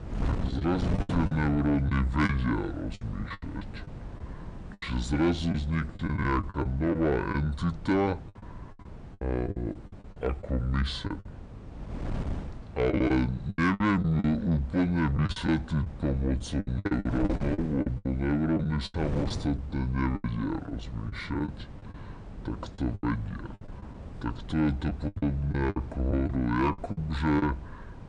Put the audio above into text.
tak zrazu tie neuróny vedia rozmýšľať. Čiže zrazu vznikne nejaká nová entita uh, ako myseľ. Ale neviem ju úplne vysvetliť pomocou neurónov, lebo neuróny samostatné nevedia rozmýšľať, tak to vedia. Tak to je to podobné, ako hovoril Jakub, že...